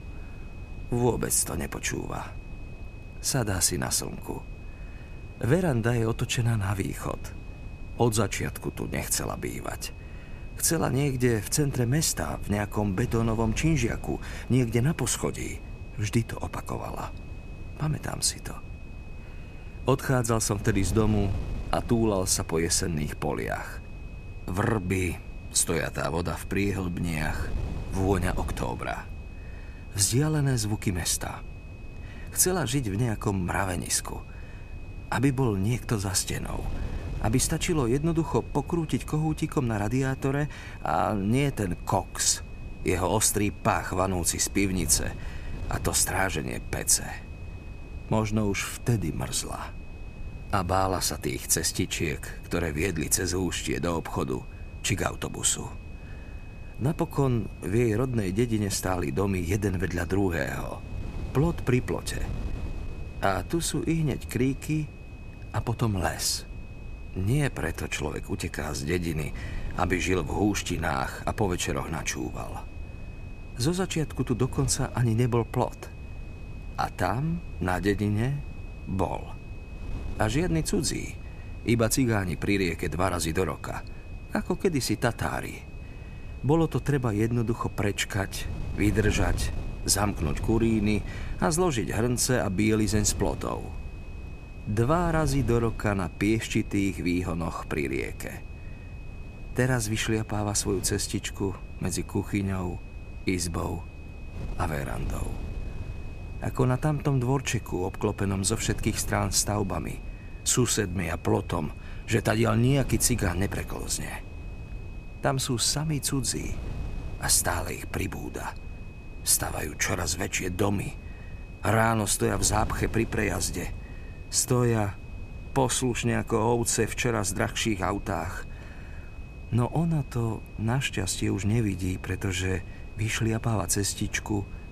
Vôbec to nepočúva. Sadá si na slnku. Veranda je otočená na východ. Od začiatku tu nechcela bývať. Chcela niekde v centre mesta, v nejakom betónovom činžiaku, niekde na poschodí. Vždy to opakovala. Pamätám si to. Odchádzal som vtedy z domu a túlal sa po jesenných poliach. Vrby, stojatá voda v príhlbniach, vôňa októbra, vzdialené zvuky mesta. Chcela žiť v nejakom mravenisku, aby bol niekto za stenou, aby stačilo jednoducho pokrútiť kohútikom na radiátore a nie ten koks, jeho ostrý pách vanúci z pivnice a to stráženie pece. Možno už vtedy mrzla a bála sa tých cestičiek, ktoré viedli cez ústie do obchodu či k autobusu. Napokon v jej rodnej dedine stáli domy jeden vedľa druhého plot pri plote. A tu sú i hneď kríky a potom les. Nie preto človek uteká z dediny, aby žil v húštinách a po večeroch načúval. Zo začiatku tu dokonca ani nebol plot. A tam, na dedine, bol. A žiadny cudzí, iba cigáni pri rieke dva razy do roka. Ako kedysi Tatári. Bolo to treba jednoducho prečkať, vydržať, zamknúť kuríny a zložiť hrnce a bielizeň zeň splotov. Dva razy do roka na pieščitých výhonoch pri rieke. Teraz vyšliapáva svoju cestičku medzi kuchyňou, izbou a verandou ako na tamtom dvorčeku, obklopenom zo všetkých strán stavbami, susedmi a plotom, že tadiaľ nejaký cigán neprekolzne. Tam sú sami cudzí a stále ich pribúda. Stavajú čoraz väčšie domy. Ráno stoja v zápche pri prejazde. Stoja poslušne ako ovce v čoraz drahších autách. No ona to našťastie už nevidí, pretože vyšli a páva cestičku